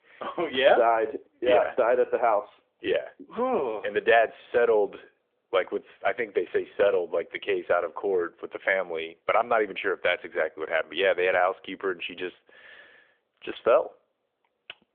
oh okay. yeah, died. Yeah, died at the house. Yeah, Ooh. and the dad settled, like with I think they say settled, like the case out of court with the family. But I'm not even sure if that's exactly what happened. But yeah, they had a housekeeper, and she just, just fell.